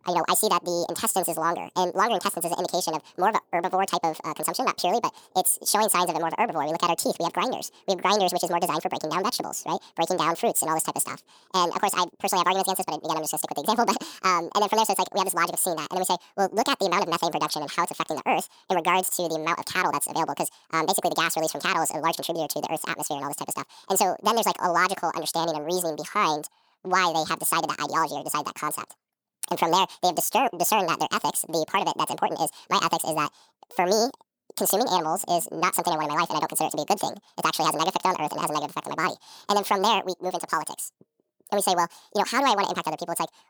you know, I see that the intestines is longer, and longer intestines is an indication of more of a herbivore type of uh, consumption, not purely, but it's showing signs of a more of a herbivore. We look at our teeth; we have grinders, we have grinders, which is more designed for breaking down vegetables, right, breaking down fruits, and all this type of stuff and of course i personally have arguments against this but I, again i'm just going to stick with the example but um, and then from there so it's like we have this logic of seeing that and then we say well look at the amount of methane production and how it's affecting the earth in regards to the amount of cattle that's available because um, basically the gas released from cattle is a large contributor to the earth's atmosphere and all this type of stuff and so then there's like a logical understanding and reasoning behind why they have decided that ideology or decided that concept. And from there, they have discerned that their ethics, the part of it that's important is my ethics is that for me, consuming animals is not something I want in my life and I don't consider it to be a good thing. It actually has a negative effect on the earth and it has a negative effect on my body. And then from there, we move into politics and we say, well, you know, how do I want to impact other people? It's like,